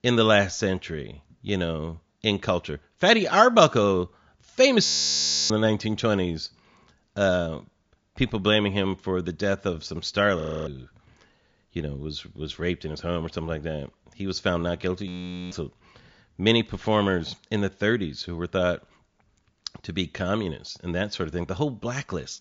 in the last century, you know, in culture. Fatty Arbuckle famously in the nineteen twenties. Uh people blaming him for the death of some starlet who you know was, was raped in his home or something like that he was found not guilty canceled many performers in the 30s who were thought to be communists and that sort of thing the whole